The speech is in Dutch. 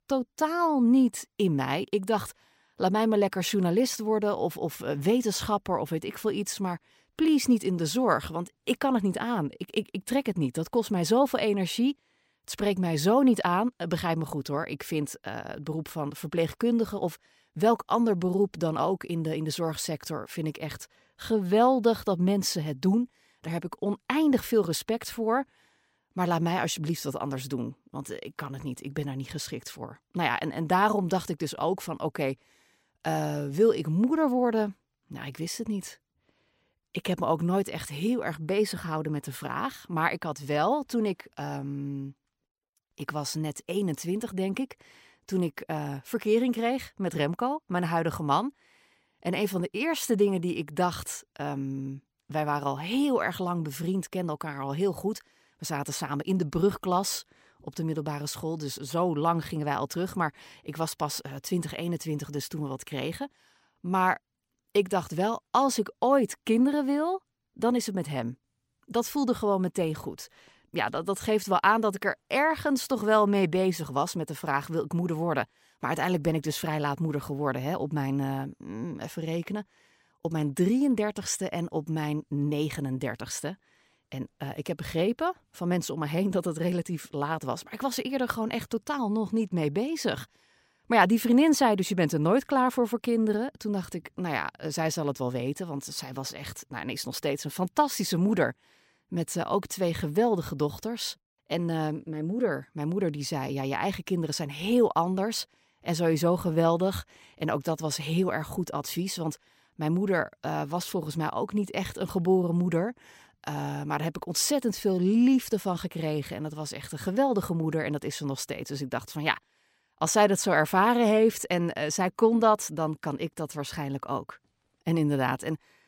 totaal niet in mij. Ik dacht, laat mij maar lekker journalist worden of, of wetenschapper of weet ik veel iets. Maar please niet in de zorg, want ik kan het niet aan. Ik, ik, ik trek het niet. Dat kost mij zoveel energie. Het spreekt mij zo niet aan. Begrijp me goed hoor. Ik vind uh, het beroep van verpleegkundige of welk ander beroep dan ook in de, in de zorgsector. Vind ik echt geweldig dat mensen het doen. Daar heb ik oneindig veel respect voor. Maar laat mij alsjeblieft wat anders doen. Want ik kan het niet. Ik ben daar niet geschikt voor. Nou ja, en, en daarom dacht ik dus ook van oké, okay, uh, wil ik moeder worden? Nou, ik wist het niet. Ik heb me ook nooit echt heel erg bezig gehouden met de vraag. Maar ik had wel toen ik... Um, ik was net 21, denk ik, toen ik uh, verkering kreeg met Remco, mijn huidige man. En een van de eerste dingen die ik dacht, um, wij waren al heel erg lang bevriend, kenden elkaar al heel goed. We zaten samen in de brugklas op de middelbare school, dus zo lang gingen wij al terug. Maar ik was pas uh, 2021, dus toen we wat kregen. Maar ik dacht wel, als ik ooit kinderen wil, dan is het met hem. Dat voelde gewoon meteen goed. Ja, dat, dat geeft wel aan dat ik er ergens toch wel mee bezig was met de vraag, wil ik moeder worden? Maar uiteindelijk ben ik dus vrij laat moeder geworden, hè. Op mijn, uh, even rekenen, op mijn 33ste en op mijn 39ste. En uh, ik heb begrepen van mensen om me heen dat het relatief laat was. Maar ik was er eerder gewoon echt totaal nog niet mee bezig. Maar ja, die vriendin zei, dus je bent er nooit klaar voor voor kinderen. Toen dacht ik, nou ja, zij zal het wel weten, want zij was echt nou, en is nog steeds een fantastische moeder. Met uh, ook twee geweldige dochters. En uh, mijn, moeder, mijn moeder die zei... Ja, je eigen kinderen zijn heel anders. En sowieso geweldig. En ook dat was heel erg goed advies. Want mijn moeder uh, was volgens mij ook niet echt een geboren moeder. Uh, maar daar heb ik ontzettend veel liefde van gekregen. En dat was echt een geweldige moeder. En dat is ze nog steeds. Dus ik dacht van ja... Als zij dat zo ervaren heeft en uh, zij kon dat... Dan kan ik dat waarschijnlijk ook. En inderdaad... En